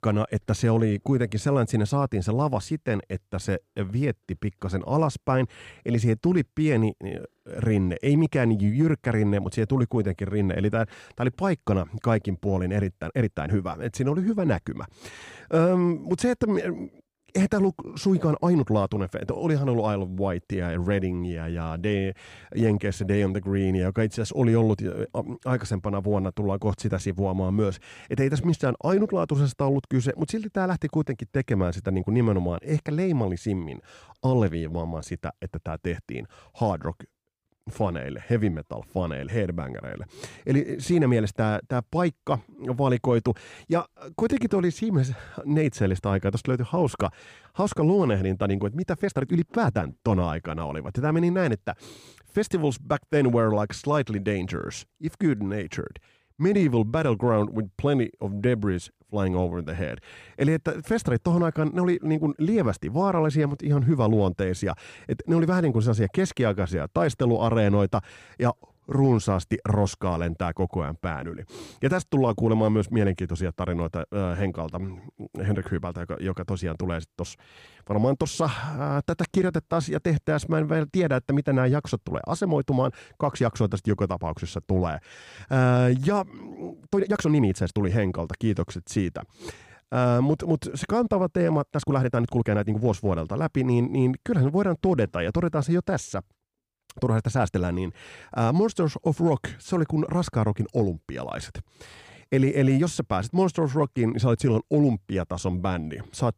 että se oli kuitenkin sellainen, että sinne saatiin se lava siten, että se vietti pikkasen alaspäin, eli siihen tuli pieni rinne, ei mikään jyrkkä rinne, mutta siihen tuli kuitenkin rinne, eli tämä, tämä oli paikkana kaikin puolin erittäin, erittäin hyvä, että siinä oli hyvä näkymä, Öm, mutta se, että ei tämä ollut suikaan ainutlaatuinen efekti. Olihan ollut Isle of Whitea ja Reddingia ja Day, De- Jenkeissä Day on the Greenia, joka itse asiassa oli ollut aikaisempana vuonna, tullaan kohta sitä sivuamaan myös. Että ei tässä mistään ainutlaatuisesta ollut kyse, mutta silti tämä lähti kuitenkin tekemään sitä niin kuin nimenomaan ehkä leimallisimmin alleviivaamaan sitä, että tämä tehtiin Hard rock faneille, heavy metal faneille, headbangereille. Eli siinä mielessä tämä, paikka on valikoitu. Ja kuitenkin tuo oli siinä mielessä neitsellistä aikaa. Tuosta löytyi hauska, hauska luonehdinta, niin kuin, että mitä festarit ylipäätään ton aikana olivat. Ja tämä meni näin, että festivals back then were like slightly dangerous, if good natured. Medieval battleground with plenty of debris flying over the head. Eli että festarit tohon aikaan, ne oli niin kuin lievästi vaarallisia, mutta ihan hyväluonteisia. ne oli vähän niin kuin sellaisia keskiaikaisia taisteluareenoita, ja runsaasti roskaa lentää koko ajan pään yli. Ja tästä tullaan kuulemaan myös mielenkiintoisia tarinoita äh, Henkalta Henrik Hyvältä, joka, joka tosiaan tulee sit tossa. varmaan tuossa äh, tätä kirjoitettaisiin ja tehtäisiin. Mä en vielä tiedä, että mitä nämä jaksot tulee asemoitumaan. Kaksi jaksoa tästä joka tapauksessa tulee. Äh, ja toi jakson nimi itse asiassa tuli Henkalta. Kiitokset siitä. Äh, Mutta mut se kantava teema tässä, kun lähdetään nyt kulkemaan näitä niin vuosvuodelta läpi, niin, niin kyllähän voidaan todeta, ja todetaan se jo tässä turha sitä säästellään, niin Monsters of Rock, se oli kuin raskaan rokin olympialaiset. Eli, eli jos sä pääsit Monsters Rockiin, niin sä olit silloin olympiatason bändi.